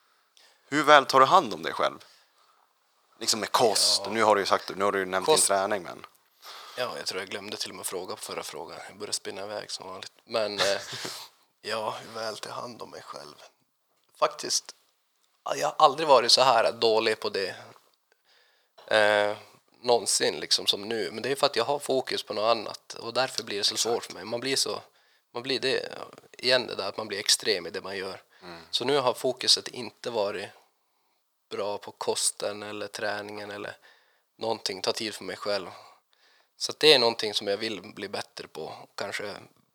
Hur väl tar du hand om dig själv? Liksom med kost. Ja. Nu, har du sagt, nu har du ju nämnt kost. din träning. Men... Ja, jag tror jag glömde till och med fråga på förra frågan. Jag började spinna iväg som vanligt. Men uh, ja, hur väl tar jag hand om mig själv? Faktiskt jag har aldrig varit så här dålig på det eh, någonsin liksom som nu. Men det är för att jag har fokus på något annat och därför blir det så svårt för mig. Man blir så, man blir det igen det där att man blir extrem i det man gör. Mm. Så nu har fokuset inte varit bra på kosten eller träningen eller någonting. ta tid för mig själv. Så det är någonting som jag vill bli bättre på. Kanske